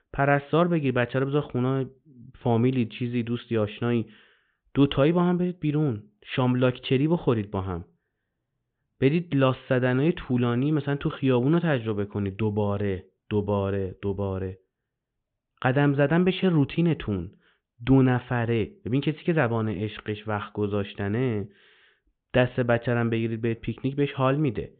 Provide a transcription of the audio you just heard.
پرستار بگیر بچه رو بذار خونه فامیلی چیزی دوستی آشنایی دو تایی با هم برید بیرون شام لاکچری بخورید با هم برید لاس زدنای طولانی مثلا تو خیابون رو تجربه کنید دوباره دوباره دوباره قدم زدن بشه روتینتون دو نفره ببین کسی که زبان عشقش وقت گذاشتنه دست بچرم بگیرید به پیکنیک بهش حال میده